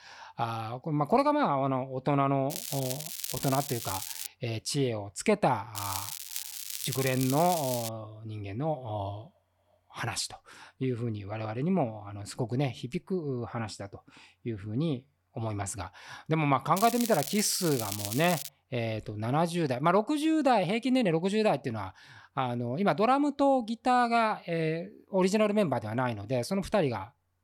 。ああ、これがまあ、あの、大人の、大人というか、知恵をつけた、熟練の人間の話というふうに、我々にも、あの、すごくね、響く話だというふうに思いますが。でもまあ、考えてみたら、キッスがもうね、えー、と70代、まあ60代、平均年齢60代っていうのは、あの今、ドラムとギターが、えー、オリジナルメンバーではないので、その2人が若